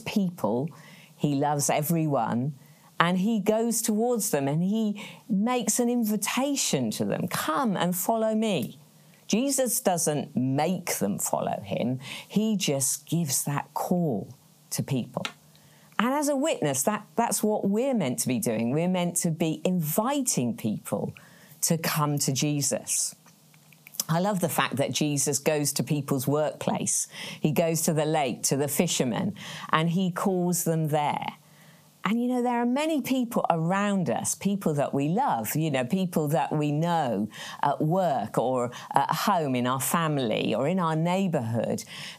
people, he loves everyone, and he goes towards them and he makes an invitation to them come and follow me. Jesus doesn't make them follow him, he just gives that call. To people and as a witness that that's what we're meant to be doing we're meant to be inviting people to come to jesus i love the fact that jesus goes to people's workplace he goes to the lake to the fishermen and he calls them there and you know there are many people around us people that we love you know people that we know at work or at home in our family or in our neighborhood